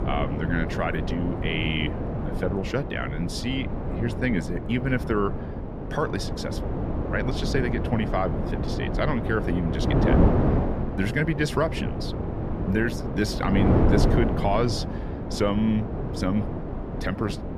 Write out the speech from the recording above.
um, they're going to try to do a, a federal shutdown. And see, here's the thing: is that even if they're partly successful, right? Let's just say they get 25 of the 50 states. I don't care if they even just get 10. There's going to be disruptions. There's this. I mean, this could cause some some tempers